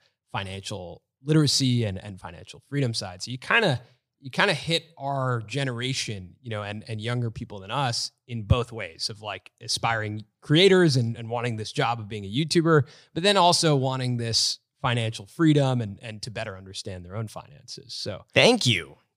financial literacy and, and financial freedom side so you kind of you kind of hit our generation you know and, and younger people than us in both ways of like aspiring creators and and wanting this job of being a youtuber but then also wanting this financial freedom and and to better understand their own finances so thank you